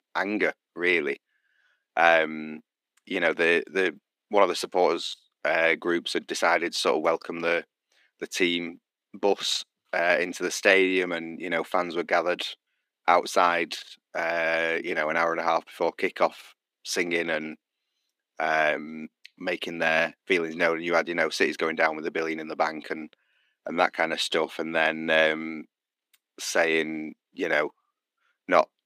anger really. Um. You know, the, the one of the supporters, uh, groups had decided to sort of welcome the the team bus, uh, into the stadium. And you know, fans were gathered outside, uh, you know, an hour and a half before kickoff, singing and, um, making their feelings known. And you had, you know, cities going down with a billion in the bank and, and that kind of stuff. And then, um, saying, you know, not,